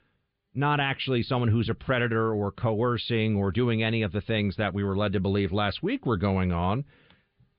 not actually someone who's a predator or coercing or doing any of the things that we were led to believe last week were going on.